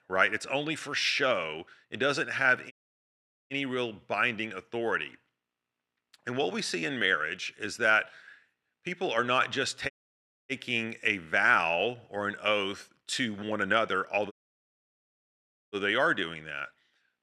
right? It's only for show. It doesn't have any real binding authority. And what we see in marriage is that people are not just taking a vow or an oath to one another, although they are doing that.